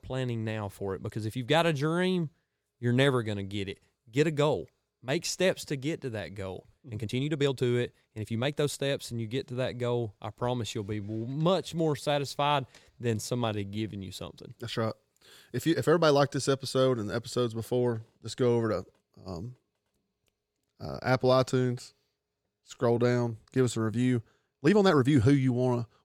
planning now for it. Because if you've got a dream, you're never going to get it. Get a goal. Make steps to get to that goal and continue to build to it. And if you make those steps and you get to that goal, I promise you'll be much more satisfied than somebody giving you something. That's right if you if everybody liked this episode and the episodes before just go over to um uh, apple iTunes scroll down give us a review leave on that review who you wanna